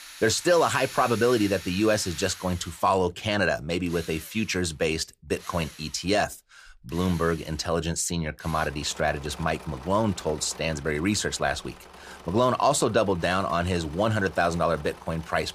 There's still a high probability that the U.S. is just going to follow Canada, maybe with a futures based Bitcoin ETF, Bloomberg Intelligence senior commodity strategist Mike McGlone told Stansbury Research last week. McGlone also doubled down on his $100,000 Bitcoin